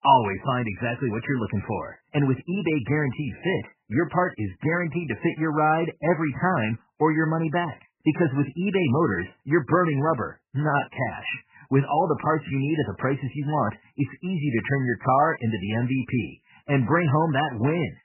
always find exactly what you're looking for. And with eBay Guaranteed Fit, your part is guaranteed to fit your ride every time or your money back. Because with eBay Motors, you're burning rubber, not cash. With all the parts you need at the prices you want, it's easy to turn your car into the MVP and bring home that win.